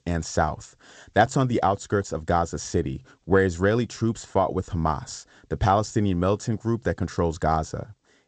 and south. That's on the outskirts of Gaza City, where Israeli troops fought with Hamas, the Palestinian militant group that controls Gaza.